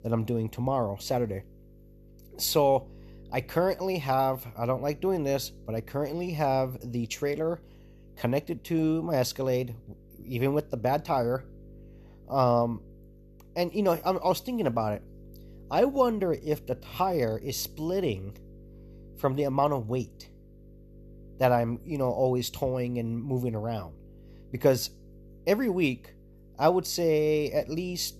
that I'm doing tomorrow, Saturday. So, I currently have—I don't like doing this—but I currently have the trailer connected to my Escalade, even with the bad tire. Um, and you know, I'm, I was thinking about it. I wonder if the tire is splitting from the amount of weight that I'm, you know, always towing and moving around. Because every week, I would say at least